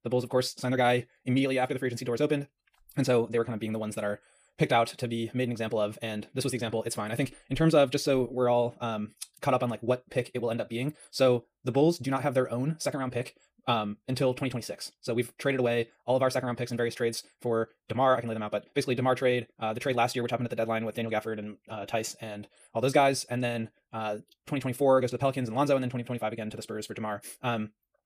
the bulls of course sign their guy immediately after the free agency doors opened and so they were kind of being the ones that are picked out to be made an example of and this was the example it's fine i think in terms of just so we're all um caught up on like what pick it will end up being so the Bulls do not have their own second round pick um until 2026. So we've traded away all of our second round picks in various trades for DeMar, I can lay them out but basically DeMar trade uh the trade last year which happened at the deadline with Daniel Gafford and uh Tice and all those guys and then uh 2024 goes to the Pelicans and Lonzo and then 2025 again to the Spurs for DeMar. Um